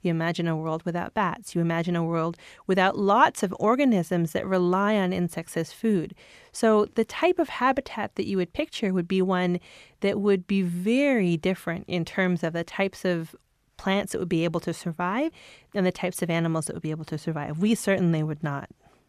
You imagine a world without bats. You imagine a world without lots of organisms that rely on insects as food. So, the type of habitat that you would picture would be one that would be very different in terms of the types of plants that would be able to survive and the types of animals that would be able to survive. We certainly would not.